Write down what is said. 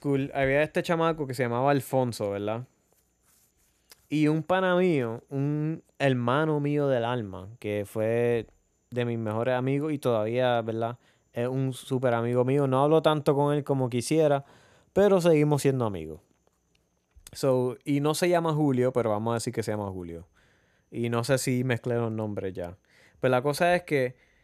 había este chamaco que se llamaba Alfonso, ¿verdad? Y un pana mío, un hermano mío del alma, que fue de mis mejores amigos y todavía, ¿verdad? Es un súper amigo mío. No hablo tanto con él como quisiera, pero seguimos siendo amigos. So, y no se llama Julio, pero vamos a decir que se llama Julio. Y no sé si mezclé los nombres ya. Pero la cosa es que